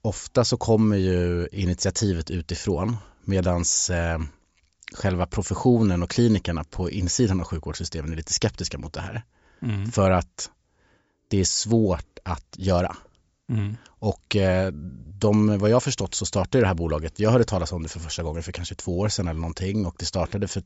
ofta så kommer ju initiativet utifrån medan själva professionen och klinikerna på insidan av sjukvårdssystemen är lite skeptiska mot det här. Mm. För att det är svårt att göra. Mm. Och de, vad jag förstått så startade det här bolaget, jag hörde talas om det för första gången för kanske två år sedan eller någonting och det startade för